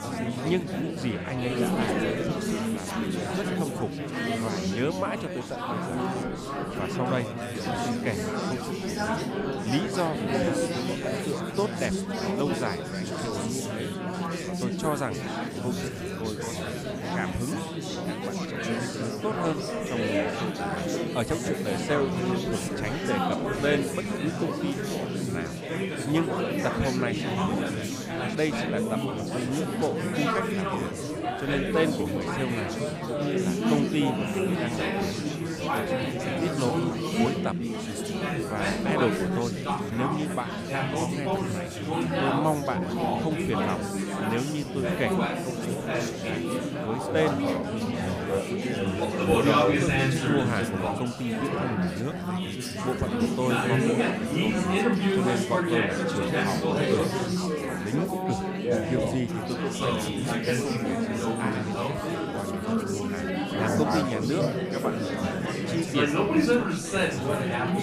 nhưng những gì anh ấy đã làm thực sự là làm tôi rất khâm phục và nhớ mãi cho tới tận bây giờ. Và sau đây tôi sẽ kể lại câu chuyện của mình, lý do vì sao tôi có ấn tượng tốt đẹp và lâu dài với anh siêu ấy như thế. Và tôi cho rằng câu chuyện của tôi có thể là cảm hứng để các bạn trẻ định hướng tốt hơn trong nghề sale của mình. Ở trong chuyện đời sale thì tôi thường tránh đề cập tên bất cứ công ty hay thương hiệu nào. Nhưng tập hôm nay sẽ là ngoại lệ. Đây sẽ là tập mà tôi ngưỡng mộ cung cách làm việc cho nên tên của người sale này cũng như là công ty mà anh ấy đang làm việc thì tôi sẽ tiết lộ vào cuối tập. Và idol của tôi, nếu như bạn đang có nghe tập này thì tôi mong bạn cũng không phiền lòng nếu như tôi kể lại câu chuyện đã xảy ra với tên và thương hiệu của bạn. Hồi đó tôi phụ trách mua hàng của một công ty viễn thông nhà nước. Bộ phận của tôi có mỗi một mình tôi, cho nên gọi tôi là trưởng phòng cũng được mà gọi là lính cũng được. Kiểu gì thì tôi cũng phải làm hết các công việc từ A đến Z liên quan đến chuyện mua hàng. Làm công ty nhà nước thì các bạn hiểu rằng chi tiền của nhà nước không có dễ.